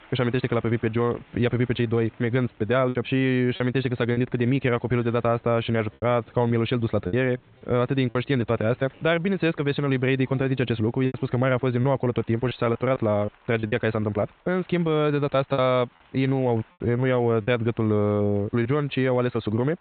își amintește că l-a privit pe Joe, i-a privit pe cei doi megând pe deal și își amintește că s-a gândit cât de mic era copilul de data asta și ne-a ajutorat ca un milușel dus la tăiere atât de inconștient de toate astea dar bineînțeles că versiunea lui Brady contrazice acest lucru, el a spus că Mare a fost din nou acolo tot timpul și s-a alăturat la tragedia care s-a întâmplat, în schimb de data asta ei nu au nu i-au tăiat gâtul lui John, ci au ales să-l sugrume.